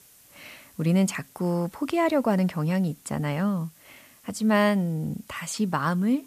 우리는 자꾸 포기하려고 하는 경향이 있잖아요. 하지만 다시 마음을